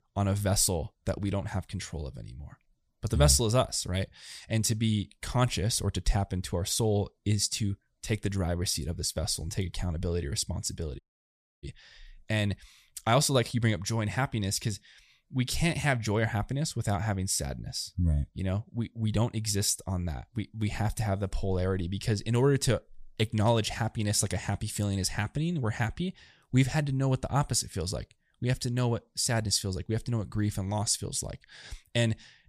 on a vessel that we don't have control of anymore. But the mm-hmm. vessel is us, right? And to be conscious or to tap into our soul is to take the driver's seat of this vessel and take accountability, responsibility. And I also like you bring up joy and happiness because. We can't have joy or happiness without having sadness. Right. You know, we, we don't exist on that. We we have to have the polarity because in order to acknowledge happiness like a happy feeling is happening, we're happy, we've had to know what the opposite feels like. We have to know what sadness feels like. We have to know what grief and loss feels like. And